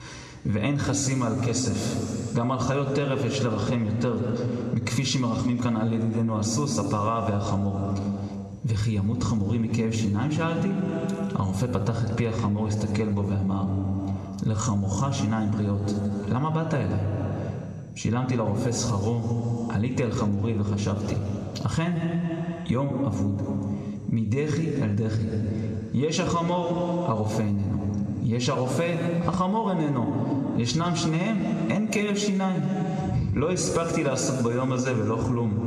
ואין חסים על כסף. גם על חיות טרף יש לרחם יותר מכפי שמרחמים כאן על ידידינו הסוס, הפרה והחמור. וכי ימות חמורים מכאב שיניים? שאלתי. הרופא פתח את פי החמור, הסתכל בו ואמר, לחמוך שיניים בריאות, למה באת אליי? שילמתי לרופא שכרו, עליתי אל חמורי וחשבתי, אכן, יום אבוד, מדחי אל דחי, יש החמור, הרופא איננו, יש הרופא, החמור איננו, ישנם שניהם, אין כאב שיניים. לא הספקתי לעשות ביום הזה ולא כלום,